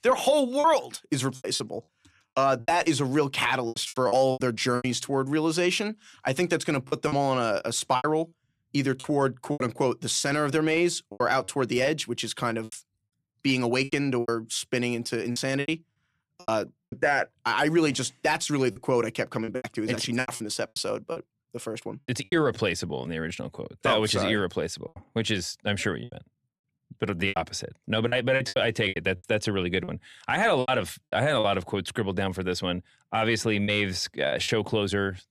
their whole world is replaceable. Uh, that is a real catalyst for all of their journeys toward realization. I think that's going to put them all on a, a spiral, either toward quote unquote the center of their maze or out toward the edge, which is kind of being awakened or spinning into insanity. Uh, but that, I really just, that's really the quote I kept coming back to. It's, it's actually not from this episode, but the first one. It's irreplaceable in the original quote. Oh, that which sorry. is irreplaceable, which is, I'm sure what you meant but the opposite no but i but I, t- I take it that's that's a really good one i had a lot of i had a lot of quotes scribbled down for this one obviously maeve's uh, show closer